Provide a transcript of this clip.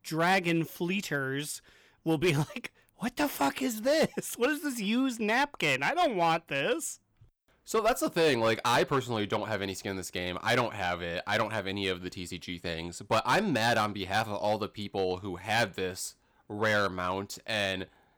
dragon fleeters will be like, What the fuck is this? What is this used napkin? I don't want this. So that's the thing like I personally don't have any skin in this game. I don't have it. I don't have any of the TCG things but I'm mad on behalf of all the people who have this rare mount and